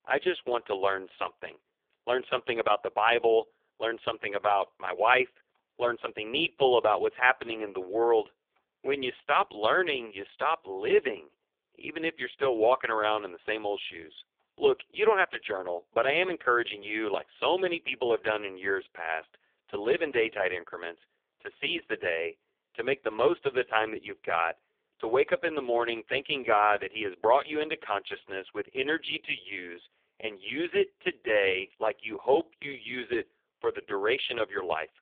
I just want to learn something learn something about the Bible. Learn something about my wife, learn something needful about what's happening in the world. When you stop learning, you stop living, even if you're still walking around in the same old shoes. Look, you don't have to journal, but I am encouraging you, like so many people have done in years past, to live in daytime increments, to seize the day, to make the most of the time that you've got, to wake up in the morning thanking God that He has brought you into consciousness with energy to use, and use it today like you hope you use it. For the duration of your life,